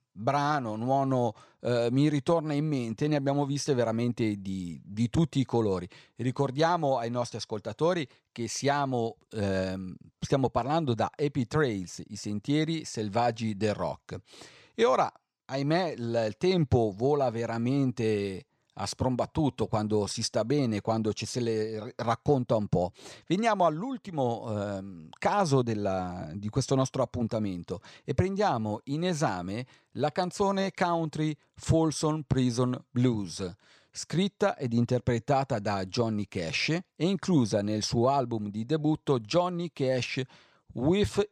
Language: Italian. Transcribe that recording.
brano, nono eh, mi ritorna in mente, ne abbiamo viste veramente di, di tutti i colori. Ricordiamo ai nostri ascoltatori che siamo, ehm, stiamo parlando da Happy Trails, i sentieri selvaggi del rock. E ora, ahimè, il tempo vola veramente... A sprombattuto, quando si sta bene, quando ci se le r- racconta un po'. Veniamo all'ultimo eh, caso della, di questo nostro appuntamento e prendiamo in esame la canzone Country Folsom Prison Blues, scritta ed interpretata da Johnny Cash e inclusa nel suo album di debutto Johnny Cash.